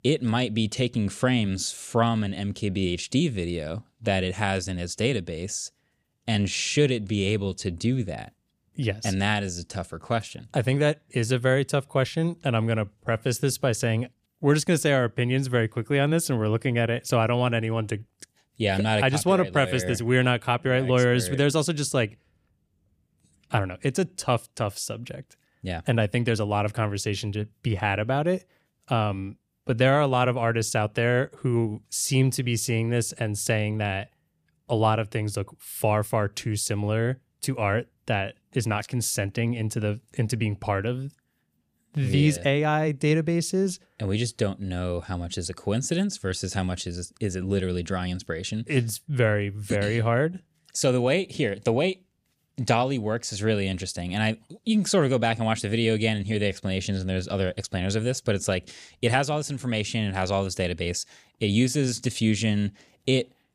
it might be taking frames from an MKBHD video that it has in its database. And should it be able to do that? Yes. And that is a tougher question. I think that is a very tough question. And I'm going to preface this by saying we're just going to say our opinions very quickly on this and we're looking at it. So I don't want anyone to. Yeah, I'm not. A I just want to preface lawyer. this. We're not copyright not lawyers. But there's also just like, I don't know, it's a tough, tough subject. Yeah. And I think there's a lot of conversation to be had about it. Um, but there are a lot of artists out there who seem to be seeing this and saying that a lot of things look far, far too similar to art. That is not consenting into the into being part of these yeah. AI databases, and we just don't know how much is a coincidence versus how much is is it literally drawing inspiration. It's very very hard. so the way here, the way Dolly works is really interesting, and I you can sort of go back and watch the video again and hear the explanations, and there's other explainers of this, but it's like it has all this information, it has all this database, it uses diffusion, it.